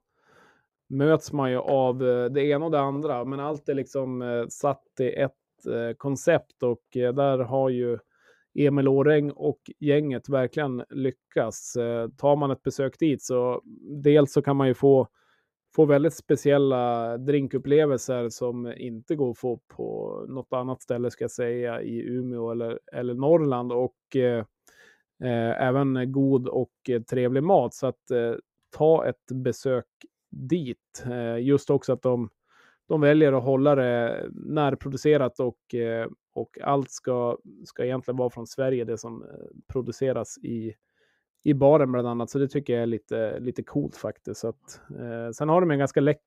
möts man ju av det ena och det andra men allt är liksom eh, satt i ett eh, koncept och eh, där har ju Emil Åring och gänget verkligen lyckats. Eh, tar man ett besök dit så dels så kan man ju få få väldigt speciella drinkupplevelser som inte går att få på något annat ställe ska jag säga i Umeå eller, eller Norrland och eh, eh, även god och eh, trevlig mat så att eh, ta ett besök dit just också att de de väljer att hålla det närproducerat och och allt ska ska egentligen vara från Sverige det som produceras i i baren bland annat så det tycker jag är lite lite coolt faktiskt så att, sen har de en ganska